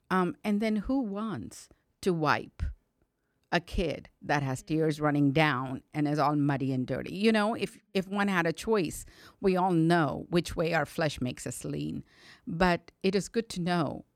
Um, and then, who wants to wipe a kid that has tears running down and is all muddy and dirty? You know, if if one had a choice, we all know which way our flesh makes us lean. But it is good to know